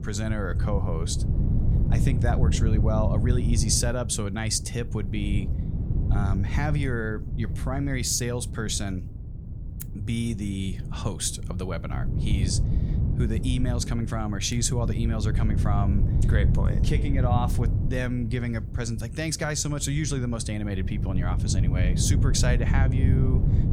presenter or a co-host. I think that works really well. A really easy setup. So a nice tip would be um, have your your primary salesperson be the host of the webinar. He's who the emails coming from, or she's who all the emails are coming from. Great point. Kicking it off with them giving a present, like thanks guys so much. They're usually the most animated people in your office anyway. Super excited to have you.